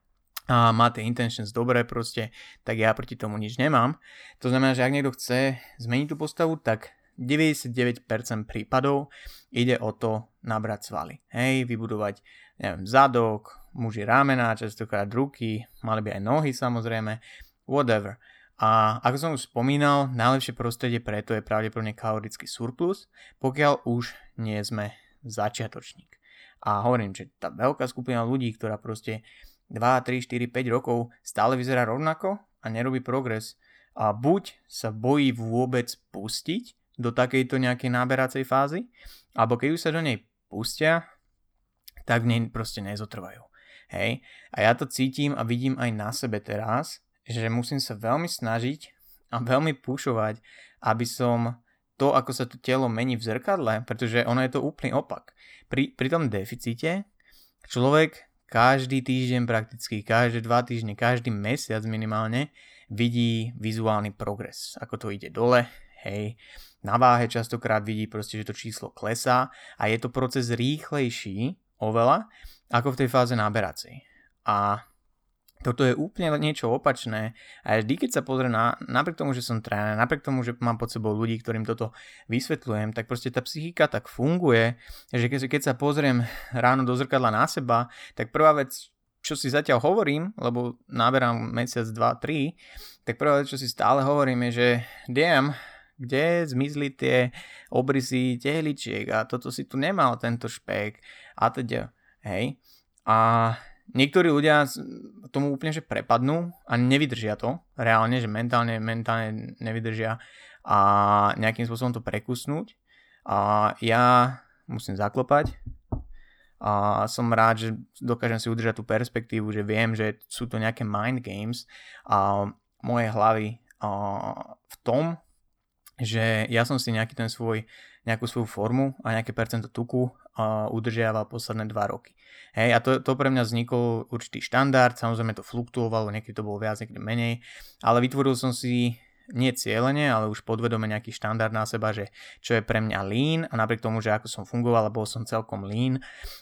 a má tie intentions dobré, proste, tak ja proti tomu nič nemám. To znamená, že ak niekto chce zmeniť tú postavu, tak... 99% prípadov ide o to nabrať svaly. Hej, vybudovať neviem, zadok, muži ramena, častokrát ruky, mali by aj nohy samozrejme, whatever. A ako som už spomínal, najlepšie prostredie preto je pravdepodobne kalorický surplus, pokiaľ už nie sme začiatočník. A hovorím, že tá veľká skupina ľudí, ktorá proste 2, 3, 4, 5 rokov stále vyzerá rovnako a nerobí progres, a buď sa bojí vôbec pustiť do takejto nejakej náberacej fázy, alebo keď už sa do nej pustia, tak v nej proste nezotrvajú. Hej. A ja to cítim a vidím aj na sebe teraz, že musím sa veľmi snažiť a veľmi púšovať, aby som to, ako sa to telo mení v zrkadle, pretože ono je to úplný opak. Pri, pri tom deficite človek každý týždeň prakticky, každé dva týždne, každý mesiac minimálne vidí vizuálny progres, ako to ide dole, hej, na váhe častokrát vidí, proste, že to číslo klesá a je to proces rýchlejší oveľa ako v tej fáze náberacej. A toto je úplne niečo opačné. A vždy keď sa pozrie na, napriek tomu, že som tréner, napriek tomu, že mám pod sebou ľudí, ktorým toto vysvetľujem, tak proste tá psychika tak funguje, že keď sa pozriem ráno do zrkadla na seba, tak prvá vec, čo si zatiaľ hovorím, lebo naberám mesiac 2-3, tak prvá vec, čo si stále hovorím, je, že diem kde zmizli tie obrysy tehličiek a toto si tu nemal tento špek a teda, hej. A niektorí ľudia tomu úplne, že prepadnú a nevydržia to, reálne, že mentálne, mentálne nevydržia a nejakým spôsobom to prekusnúť. A ja musím zaklopať. A som rád, že dokážem si udržať tú perspektívu, že viem, že sú to nejaké mind games a moje hlavy a v tom, že ja som si ten svoj, nejakú svoju formu a nejaké percento tuku udržiaval posledné dva roky. Hej, a to, to pre mňa vznikol určitý štandard, samozrejme to fluktuovalo, niekedy to bolo viac, niekedy menej, ale vytvoril som si nie cieľene, ale už podvedome nejaký štandard na seba, že čo je pre mňa lean a napriek tomu, že ako som fungoval, a bol som celkom lean